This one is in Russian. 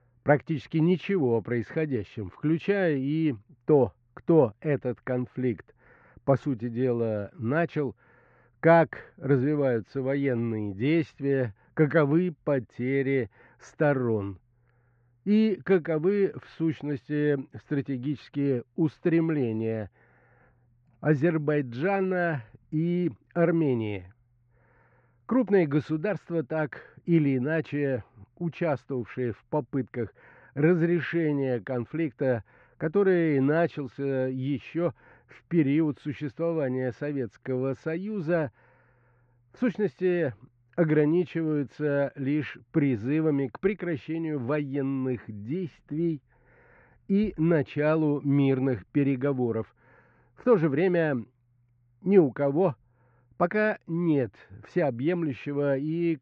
практически ничего о происходящем, включая и то, кто этот конфликт по сути дела начал, как развиваются военные действия, каковы потери сторон и каковы в сущности стратегические устремления Азербайджана и Армении. Крупные государства, так или иначе, участвовавшие в попытках разрешения конфликта, который начался еще в период существования Советского Союза, в сущности ограничиваются лишь призывами к прекращению военных действий и началу мирных переговоров. В то же время ни у кого... Пока нет всеобъемлющего и